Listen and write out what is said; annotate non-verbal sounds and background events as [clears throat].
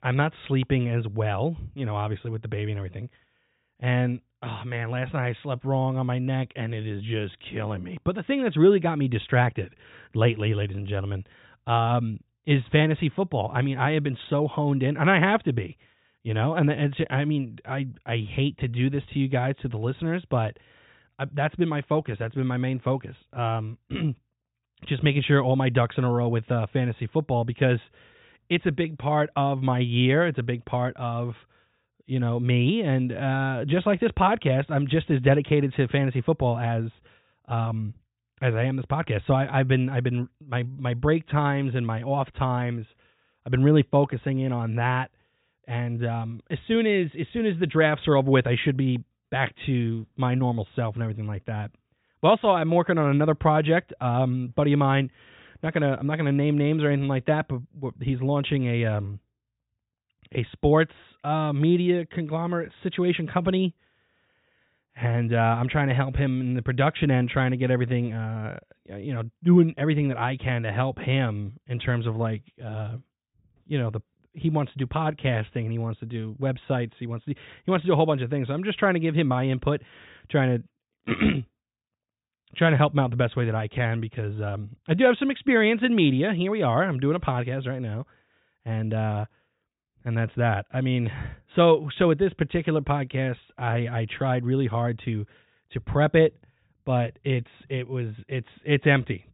I'm not sleeping as well, you know, obviously with the baby and everything. And oh man, last night I slept wrong on my neck and it is just killing me. But the thing that's really got me distracted lately, ladies and gentlemen, um, is fantasy football. I mean, I have been so honed in, and I have to be, you know. And it's, I mean, I, I hate to do this to you guys, to the listeners, but I, that's been my focus. That's been my main focus. Um, [clears throat] just making sure all my ducks in a row with uh, fantasy football because it's a big part of my year. It's a big part of, you know, me. And uh, just like this podcast, I'm just as dedicated to fantasy football as, um. As I am this podcast, so I, I've been, I've been my my break times and my off times. I've been really focusing in on that, and um, as soon as as soon as the drafts are over with, I should be back to my normal self and everything like that. But also, I'm working on another project. Um, buddy of mine, not gonna, I'm not gonna name names or anything like that, but he's launching a um a sports uh, media conglomerate situation company and uh I'm trying to help him in the production end trying to get everything uh you know doing everything that I can to help him in terms of like uh you know the he wants to do podcasting and he wants to do websites he wants to do, he wants to do a whole bunch of things so I'm just trying to give him my input trying to [clears throat] trying to help him out the best way that I can because um I do have some experience in media here we are I'm doing a podcast right now and uh and that's that. I mean, so so with this particular podcast, I I tried really hard to to prep it, but it's it was it's it's empty.